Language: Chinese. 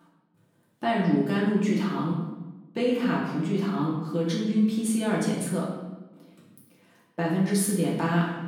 、半乳甘露聚糖、贝塔葡聚糖和真菌 PCR 检测。百分之四点八